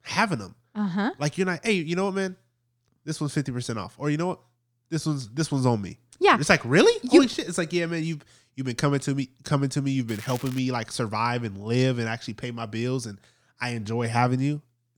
having them. Uh huh. Like, you're not, hey, you know what, man? This one's 50% off. Or, you know what? This one's, this one's on me. Yeah. It's like, really? Holy you- shit. It's like, yeah, man, you've, You've been coming to me, coming to me. You've been helping me like survive and live and actually pay my bills, and I enjoy having you.